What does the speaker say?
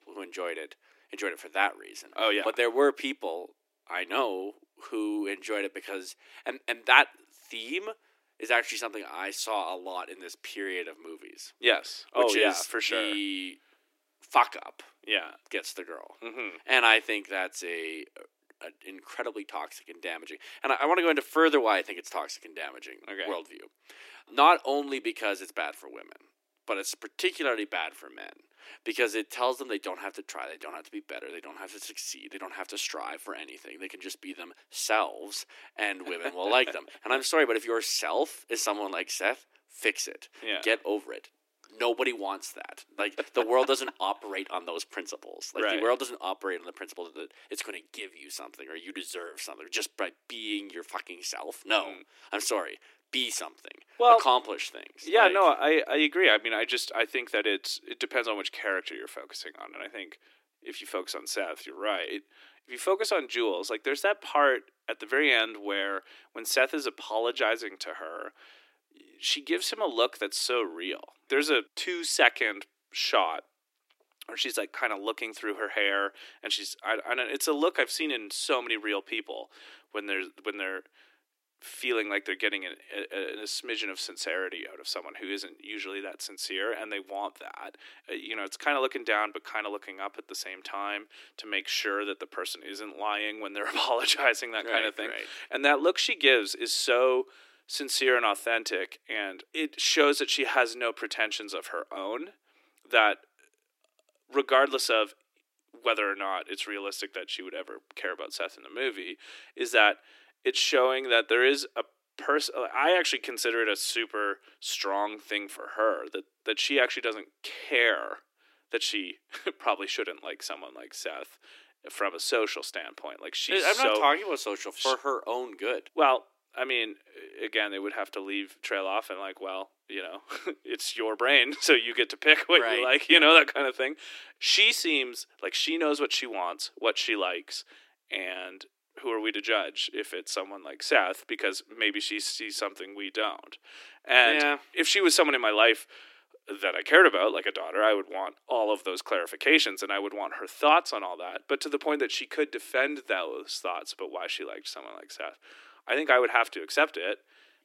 who enjoyed it enjoyed it for that reason, oh yeah. But there were people I know who enjoyed it because, and and that theme is actually something I saw a lot in this period of movies. Yes, oh yeah, for sure. The, fuck up yeah gets the girl mm-hmm. and i think that's a, a incredibly toxic and damaging and i, I want to go into further why i think it's toxic and damaging okay. worldview not only because it's bad for women but it's particularly bad for men because it tells them they don't have to try they don't have to be better they don't have to succeed they don't have to strive for anything they can just be themselves and women will like them and i'm sorry but if your self is someone like seth fix it yeah. get over it nobody wants that like the world doesn't operate on those principles like right. the world doesn't operate on the principle that it's going to give you something or you deserve something just by being your fucking self no mm. i'm sorry be something well accomplish things yeah like, no I, I agree i mean i just i think that it's it depends on which character you're focusing on and i think if you focus on seth you're right if you focus on jules like there's that part at the very end where when seth is apologizing to her she gives him a look that's so real. There's a two second shot where she's like kind of looking through her hair, and she's. I don't. I it's a look I've seen in so many real people when they're when they're feeling like they're getting a, a, a, a smidgen of sincerity out of someone who isn't usually that sincere, and they want that. You know, it's kind of looking down, but kind of looking up at the same time to make sure that the person isn't lying when they're apologizing. That right, kind of thing, right. and that look she gives is so sincere and authentic and it shows that she has no pretensions of her own that regardless of whether or not it's realistic that she would ever care about seth in the movie is that it's showing that there is a person i actually consider it a super strong thing for her that, that she actually doesn't care that she probably shouldn't like someone like seth from a social standpoint like she's i'm so, not talking about social for her own good well I mean, again, they would have to leave Trail Off and, like, well, you know, it's your brain, so you get to pick what right. you like, you yeah. know, that kind of thing. She seems like she knows what she wants, what she likes, and who are we to judge if it's someone like Seth? Because maybe she sees something we don't. And yeah. if she was someone in my life that I cared about, like a daughter, I would want all of those clarifications and I would want her thoughts on all that, but to the point that she could defend those thoughts about why she liked someone like Seth. I think I would have to accept it.